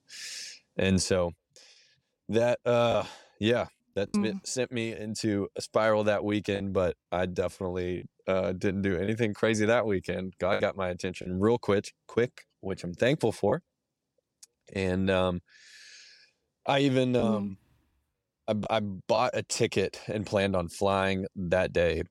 and so that uh yeah that's mm. been, sent me into a spiral that weekend but i definitely uh didn't do anything crazy that weekend god got my attention real quick quick which i'm thankful for and um i even um mm. I bought a ticket and planned on flying that day